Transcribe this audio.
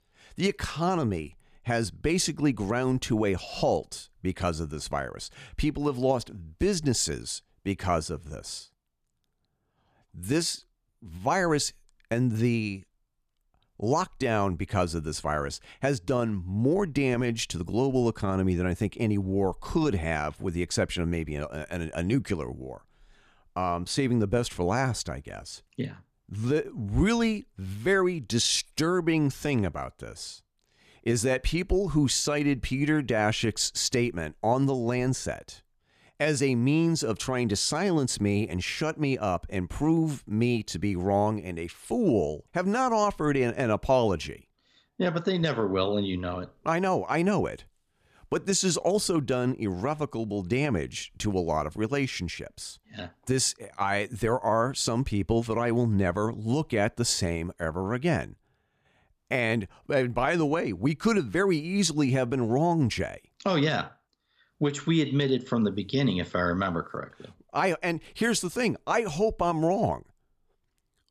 The economy has basically ground to a halt because of this virus. People have lost businesses because of this. This virus and the lockdown because of this virus has done more damage to the global economy than I think any war could have, with the exception of maybe a, a, a nuclear war. Um, saving the best for last, I guess. Yeah. The really very disturbing thing about this is that people who cited Peter Daschik's statement on the Lancet as a means of trying to silence me and shut me up and prove me to be wrong and a fool have not offered an, an apology. Yeah, but they never will, and you know it. I know, I know it. But this has also done irrevocable damage to a lot of relationships. Yeah. This, I, there are some people that I will never look at the same ever again. And, and by the way, we could have very easily have been wrong, Jay. Oh, yeah. Which we admitted from the beginning, if I remember correctly. I, and here's the thing. I hope I'm wrong.